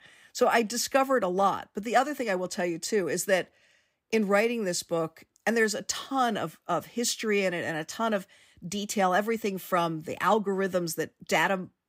So I discovered a lot. But the other thing I will tell you, too, is that in writing this book, and there's a ton of, of history in it and a ton of detail, everything from the algorithms that data